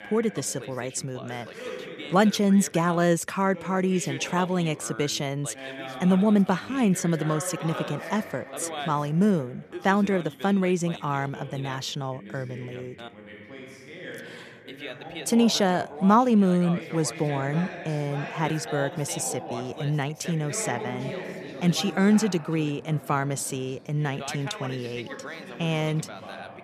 the civil rights movement luncheons, galas, card parties, and traveling exhibitions, and the woman behind some of the most significant efforts, Molly Moon, founder of the fundraising arm of the National Urban League. Tanisha, Molly Moon was born in Hattiesburg, Mississippi in 1907, and she earns a degree in pharmacy in 1928. And